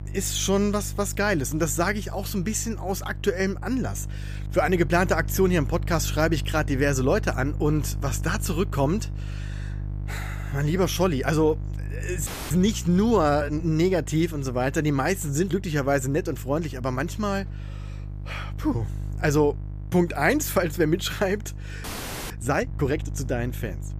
ist schon was, was geiles. Und das sage ich auch so ein bisschen aus aktuellem Anlass. Für eine geplante Aktion hier im Podcast schreibe ich gerade diverse Leute an. Und was da zurückkommt. Mein lieber Scholli, also, ist nicht nur negativ und so weiter. Die meisten sind glücklicherweise nett und freundlich, aber manchmal, puh. Also, Punkt eins, falls wer mitschreibt, sei korrekt zu deinen Fans.